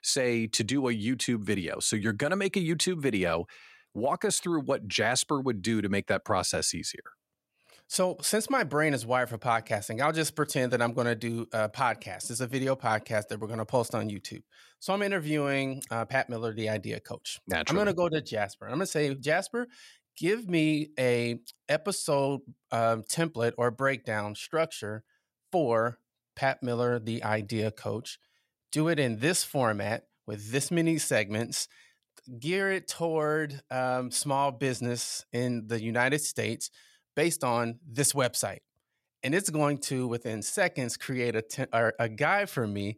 say, to do a YouTube video. So you're gonna make a YouTube video. Walk us through what Jasper would do to make that process easier. So, since my brain is wired for podcasting, I'll just pretend that I'm gonna do a podcast. It's a video podcast that we're gonna post on YouTube. So, I'm interviewing uh, Pat Miller, the idea coach. Naturally. I'm gonna to go to Jasper. I'm gonna say, Jasper, give me a episode um, template or breakdown structure for pat miller the idea coach do it in this format with this many segments gear it toward um, small business in the united states based on this website and it's going to, within seconds, create a te- a guide for me